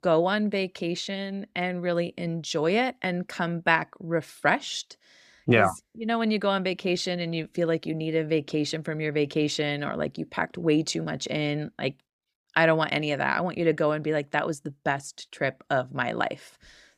go on vacation and really enjoy it and come back refreshed. Yeah. You know, when you go on vacation and you feel like you need a vacation from your vacation or like you packed way too much in, like, I don't want any of that. I want you to go and be like, that was the best trip of my life